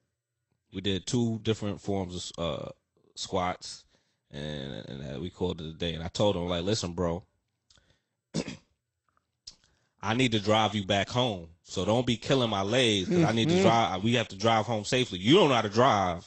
we did two different forms of uh squats and and we called it a day and i told him like listen bro I need to drive you back home. So don't be killing my legs cuz mm-hmm. I need to drive we have to drive home safely. You don't know how to drive.